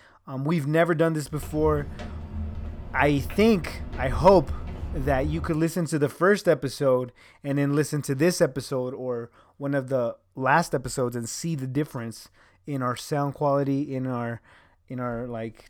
um, we've never done this before i think i hope that you could listen to the first episode and then listen to this episode or one of the last episodes and see the difference in our sound quality in our in our like